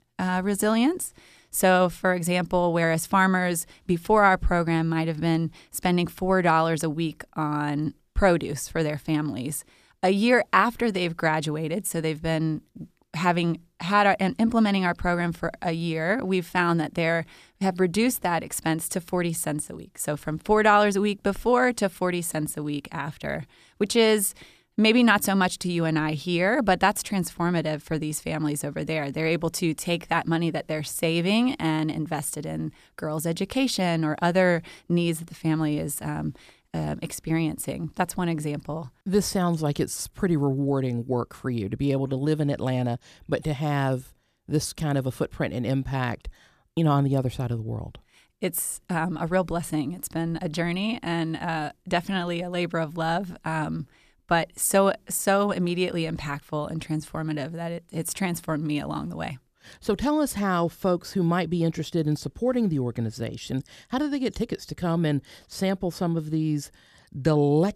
uh, resilience. So, for example, whereas farmers before our program might have been spending four dollars a week on produce for their families, a year after they've graduated, so they've been having had our, and implementing our program for a year, we've found that they have reduced that expense to 40 cents a week. So from $4 a week before to 40 cents a week after, which is maybe not so much to you and I here, but that's transformative for these families over there. They're able to take that money that they're saving and invest it in girls' education or other needs that the family is. Um, um, experiencing. That's one example. This sounds like it's pretty rewarding work for you to be able to live in Atlanta, but to have this kind of a footprint and impact, you know, on the other side of the world. It's um, a real blessing. It's been a journey and uh, definitely a labor of love, um, but so, so immediately impactful and transformative that it, it's transformed me along the way so tell us how folks who might be interested in supporting the organization how do they get tickets to come and sample some of these